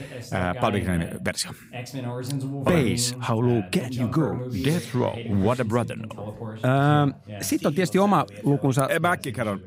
public domain versio. Pare. Base, how low can you go? Death row, what a brother know. Öö, sitten on tietysti oma lukunsa.